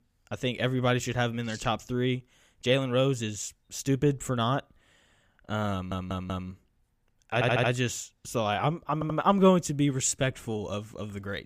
I think everybody should have him in their top three. Jalen Rose is stupid for not. Um, I just so I I'm I'm, I'm going to be respectful of of the